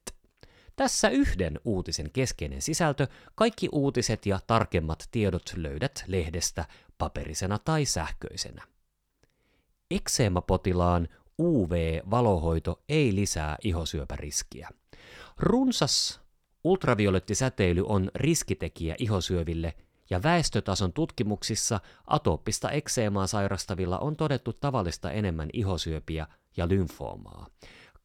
Tässä yhden uutisen keskeinen sisältö. Kaikki uutiset ja tarkemmat tiedot löydät lehdestä paperisena tai sähköisenä. Ekseemapotilaan UV-valohoito ei lisää ihosyöpäriskiä. Runsas ultraviolettisäteily on riskitekijä ihosyöville ja väestötason tutkimuksissa atooppista ekseemaa sairastavilla on todettu tavallista enemmän ihosyöpiä ja lymfoomaa.